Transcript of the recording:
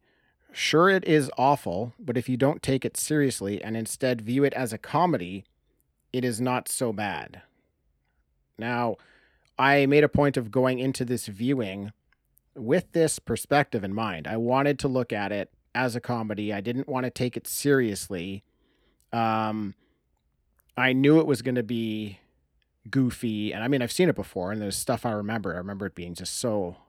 Sure, it is awful, but if you don't take it seriously and instead view it as a comedy, it is not so bad. Now, I made a point of going into this viewing with this perspective in mind i wanted to look at it as a comedy i didn't want to take it seriously um, i knew it was going to be goofy and i mean i've seen it before and there's stuff i remember i remember it being just so